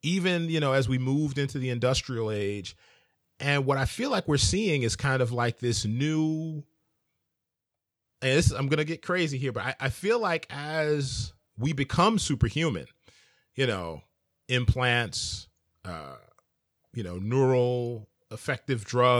even you know as we moved into the industrial age and what i feel like we're seeing is kind of like this new and this is, i'm gonna get crazy here but I, I feel like as we become superhuman you know implants uh you know neural effective